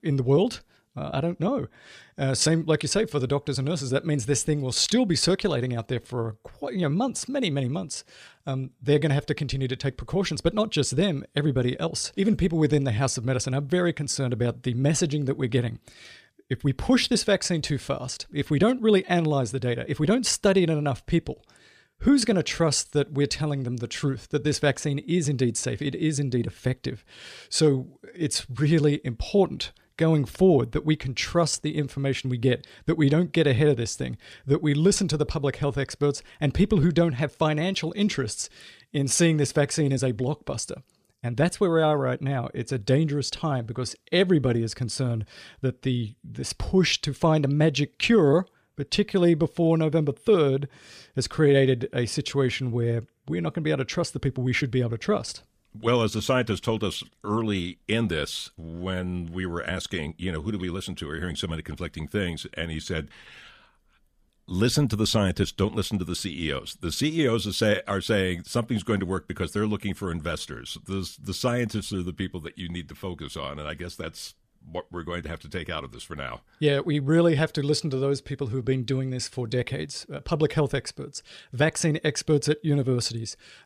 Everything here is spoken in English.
in the world? I don't know. Uh, same, like you say, for the doctors and nurses, that means this thing will still be circulating out there for quite, you know, months, many, many months. Um, they're going to have to continue to take precautions, but not just them, everybody else. Even people within the House of Medicine are very concerned about the messaging that we're getting. If we push this vaccine too fast, if we don't really analyze the data, if we don't study it in enough people, who's going to trust that we're telling them the truth that this vaccine is indeed safe? It is indeed effective. So it's really important going forward that we can trust the information we get that we don't get ahead of this thing that we listen to the public health experts and people who don't have financial interests in seeing this vaccine as a blockbuster and that's where we are right now it's a dangerous time because everybody is concerned that the this push to find a magic cure particularly before November 3rd has created a situation where we're not going to be able to trust the people we should be able to trust well, as the scientist told us early in this, when we were asking, you know, who do we listen to? We're hearing so many conflicting things. And he said, listen to the scientists, don't listen to the CEOs. The CEOs are, say, are saying something's going to work because they're looking for investors. The, the scientists are the people that you need to focus on. And I guess that's. What we're going to have to take out of this for now. Yeah, we really have to listen to those people who have been doing this for decades uh, public health experts, vaccine experts at universities.